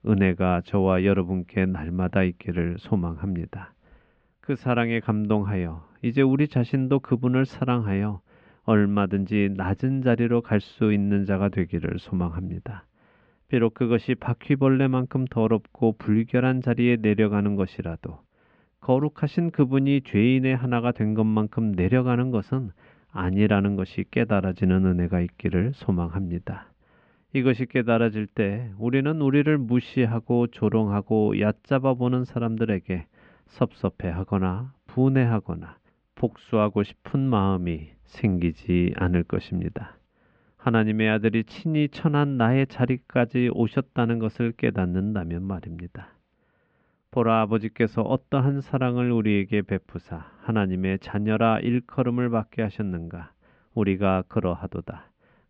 은혜가 저와 여러분께 날마다 있기를 소망합니다. 그 사랑에 감동하여 이제 우리 자신도 그분을 사랑하여 얼마든지 낮은 자리로 갈수 있는 자가 되기를 소망합니다. 비록 그것이 바퀴벌레만큼 더럽고 불결한 자리에 내려가는 것이라도 거룩하신 그분이 죄인의 하나가 된 것만큼 내려가는 것은 아니라는 것이 깨달아지는 은혜가 있기를 소망합니다. 이것이 깨달아질 때 우리는 우리를 무시하고 조롱하고 얕잡아 보는 사람들에게 섭섭해하거나 분해하거나 복수하고 싶은 마음이 생기지 않을 것입니다. 하나님의 아들이 친히 천한 나의 자리까지 오셨다는 것을 깨닫는다면 말입니다. 보라 아버지께서 어떠한 사랑을 우리에게 베푸사 하나님의 자녀라 일컬음을 받게 하셨는가. 우리가 그러하도다.